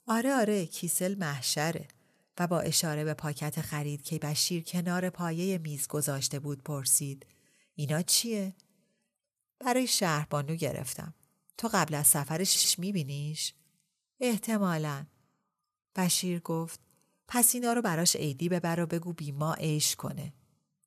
آره آره کیسل محشره و با اشاره به پاکت خرید که بشیر کنار پایه میز گذاشته بود پرسید. اینا چیه؟ برای شهربانو گرفتم. تو قبل از سفرش میبینیش؟ احتمالا. بشیر گفت پس اینا رو براش عیدی به و بگو بی ما عیش کنه.